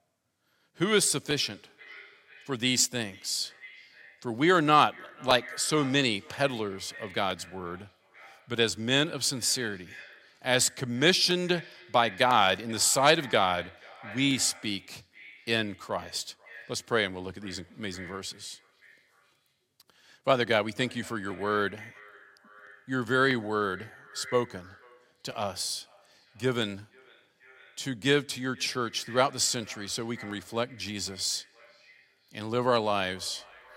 Who is sufficient for these things? for we are not like so many peddlers of god's word but as men of sincerity as commissioned by god in the sight of god we speak in christ let's pray and we'll look at these amazing verses father god we thank you for your word your very word spoken to us given to give to your church throughout the century so we can reflect jesus and live our lives